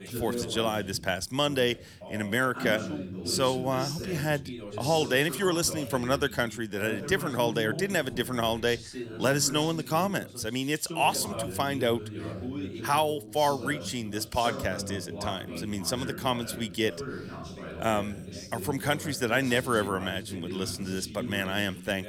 the 4th of July this past Monday in America. So uh, I hope you had a holiday. And if you were listening from another country that had a different holiday or didn't have a different holiday, let us know in the comments. I mean, it's awesome to find out how far reaching this podcast is at times. I mean, some of the comments we get um, are from countries that I never, ever imagined would listen to this. But man, I am